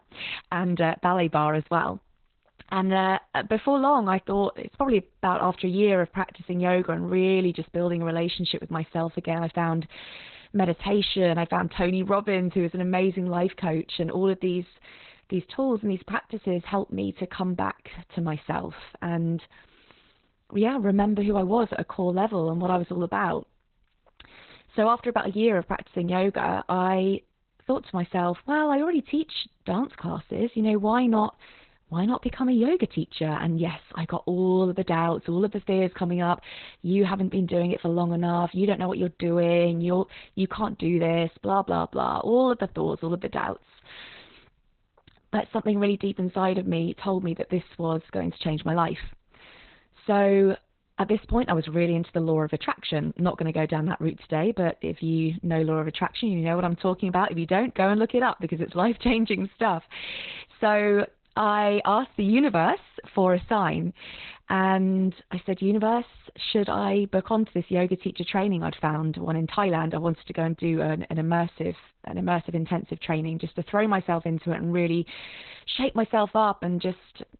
and a ballet bar as well and uh, before long i thought it's probably about after a year of practicing yoga and really just building a relationship with myself again i found meditation i found tony robbins who is an amazing life coach and all of these these tools and these practices helped me to come back to myself and yeah remember who i was at a core level and what i was all about so after about a year of practicing yoga, I thought to myself, well, I already teach dance classes, you know why not? Why not become a yoga teacher? And yes, I got all of the doubts, all of the fears coming up. You haven't been doing it for long enough, you don't know what you're doing, you you can't do this, blah blah blah. All of the thoughts, all of the doubts. But something really deep inside of me told me that this was going to change my life. So at this point, I was really into the law of attraction. Not gonna go down that route today, but if you know law of attraction, you know what I'm talking about. If you don't, go and look it up because it's life-changing stuff. So I asked the universe for a sign and I said, Universe, should I book on to this yoga teacher training I'd found? One in Thailand, I wanted to go and do an, an immersive, an immersive intensive training just to throw myself into it and really shape myself up and just,